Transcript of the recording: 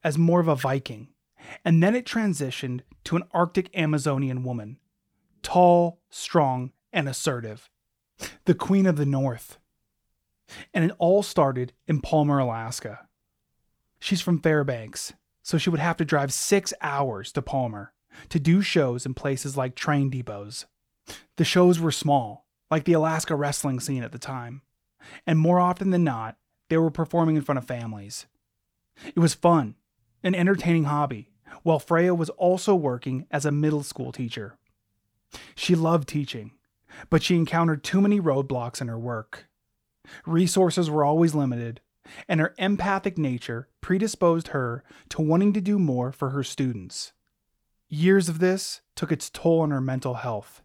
as more of a viking and then it transitioned to an arctic amazonian woman tall strong and assertive the queen of the north. And it all started in Palmer, Alaska. She's from Fairbanks, so she would have to drive six hours to Palmer to do shows in places like train depots. The shows were small, like the Alaska wrestling scene at the time. And more often than not, they were performing in front of families. It was fun, an entertaining hobby, while Freya was also working as a middle school teacher. She loved teaching, but she encountered too many roadblocks in her work. Resources were always limited, and her empathic nature predisposed her to wanting to do more for her students. Years of this took its toll on her mental health,